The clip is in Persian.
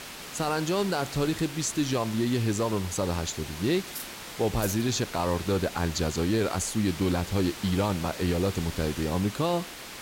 سرانجام در تاریخ 20 ژانویه 1981 با پذیرش قرارداد الجزایر از سوی دولت‌های ایران و ایالات متحده آمریکا